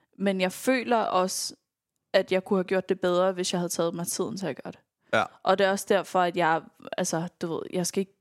men jeg føler også At jeg kunne have gjort det bedre Hvis jeg havde taget mig tiden til at gøre det ja. Og det er også derfor at jeg Altså du ved, Jeg skal ikke